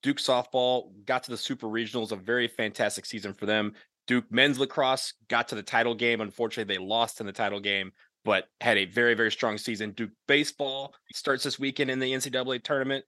Duke softball got to the super regionals. A very fantastic season for them. Duke men's lacrosse got to the title game. Unfortunately, they lost in the title game but had a very very strong season duke baseball starts this weekend in the ncaa tournament